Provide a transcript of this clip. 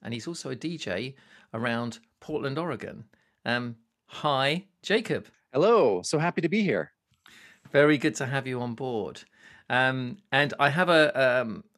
and he's also a DJ around Portland, Oregon. Um, hi, Jacob. Hello, so happy to be here. Very good to have you on board. Um, and I have a, um,